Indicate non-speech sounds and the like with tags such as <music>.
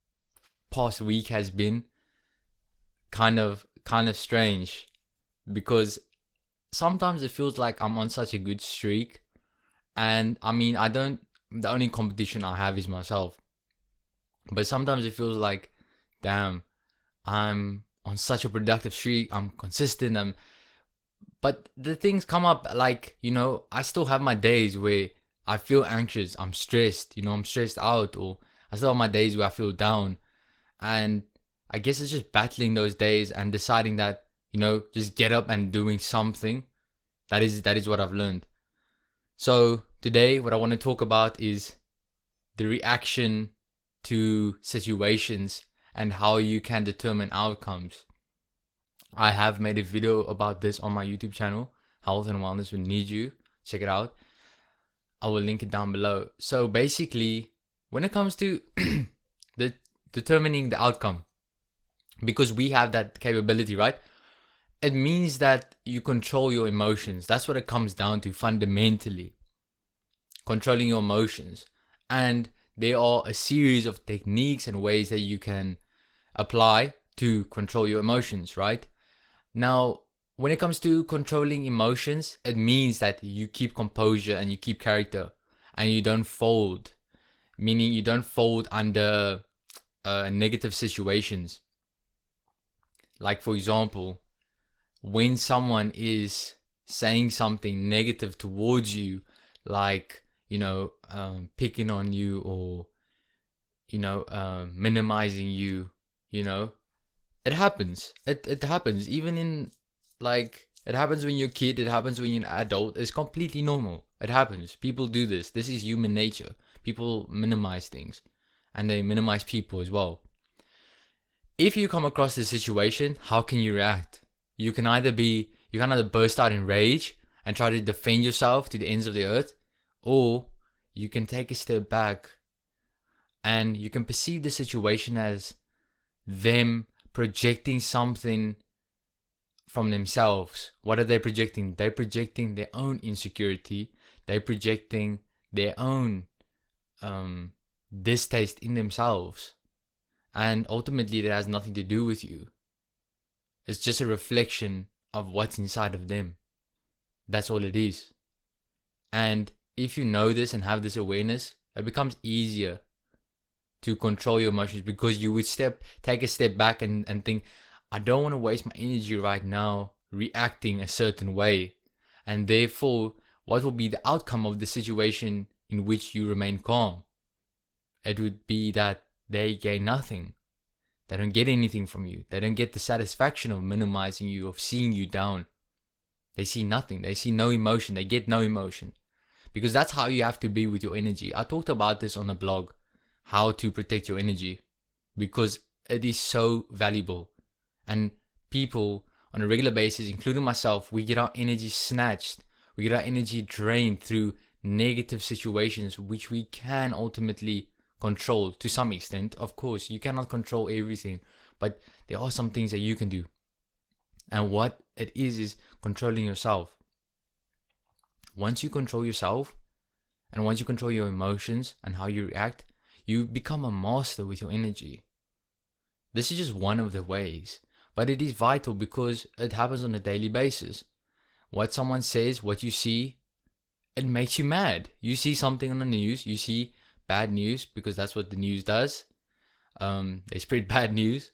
past week has been kind of kind of strange because sometimes it feels like I'm on such a good streak and I mean I don't the only competition I have is myself but sometimes it feels like damn I'm on such a productive streak, I'm consistent. I'm, but the things come up like you know, I still have my days where I feel anxious. I'm stressed, you know. I'm stressed out, or I still have my days where I feel down. And I guess it's just battling those days and deciding that you know, just get up and doing something. That is that is what I've learned. So today, what I want to talk about is the reaction to situations. And how you can determine outcomes. I have made a video about this on my YouTube channel, Health and Wellness with Need You. Check it out. I will link it down below. So basically, when it comes to <clears throat> the determining the outcome, because we have that capability, right? It means that you control your emotions. That's what it comes down to fundamentally. Controlling your emotions. And there are a series of techniques and ways that you can. Apply to control your emotions, right? Now, when it comes to controlling emotions, it means that you keep composure and you keep character and you don't fold, meaning you don't fold under uh, negative situations. Like, for example, when someone is saying something negative towards you, like, you know, um, picking on you or, you know, uh, minimizing you. You know, it happens. It it happens. Even in like it happens when you're a kid, it happens when you're an adult. It's completely normal. It happens. People do this. This is human nature. People minimize things. And they minimize people as well. If you come across this situation, how can you react? You can either be you can either burst out in rage and try to defend yourself to the ends of the earth. Or you can take a step back and you can perceive the situation as them projecting something from themselves. What are they projecting? They're projecting their own insecurity. They're projecting their own um, distaste in themselves. And ultimately, it has nothing to do with you. It's just a reflection of what's inside of them. That's all it is. And if you know this and have this awareness, it becomes easier to control your emotions because you would step take a step back and, and think i don't want to waste my energy right now reacting a certain way and therefore what will be the outcome of the situation in which you remain calm it would be that they gain nothing they don't get anything from you they don't get the satisfaction of minimizing you of seeing you down they see nothing they see no emotion they get no emotion because that's how you have to be with your energy i talked about this on a blog how to protect your energy because it is so valuable. And people on a regular basis, including myself, we get our energy snatched. We get our energy drained through negative situations, which we can ultimately control to some extent. Of course, you cannot control everything, but there are some things that you can do. And what it is is controlling yourself. Once you control yourself, and once you control your emotions and how you react, you become a master with your energy. This is just one of the ways, but it is vital because it happens on a daily basis. What someone says, what you see, it makes you mad. You see something on the news, you see bad news because that's what the news does. Um, it's pretty bad news,